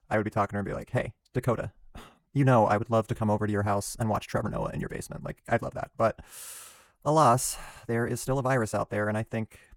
I would be talking to her and be like, hey, Dakota, you know, I would love to come over to your house and watch Trevor Noah in your basement. Like, I'd love that. But alas there is still a virus out there and i think